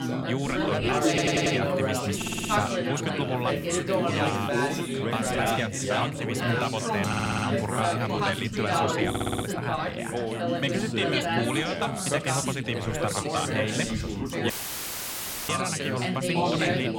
juuret on läskiaktivismissa 60-luvulla ja taas läskiaktivismin tavoitteena on purkaa lihavuuteen liittyvää sosiaalista häpeää. Me kysyttiin myös kuulijoilta, mitä kehopositiivisuus tarkoittaa heille. Ja vieraanakin ollut pasihuttune, eli